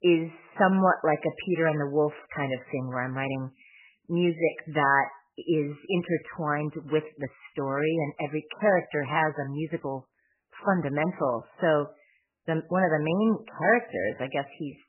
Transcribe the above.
is somewhat like a Peter and the Wolf kind of thing, where I'm writing music that. Is intertwined with the story, and every character has a musical fundamental. So the, one of the main characters, I guess he's